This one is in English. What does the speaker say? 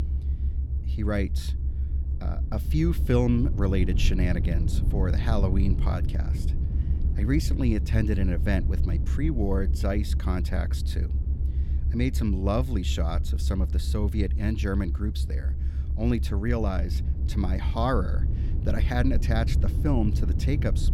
He writes uh, a few film related shenanigans for the Halloween podcast. I recently attended an event with my pre war Zeiss contacts, too. I made some lovely shots of some of the Soviet and German groups there, only to realize, to my horror, that I hadn't attached the film to the take up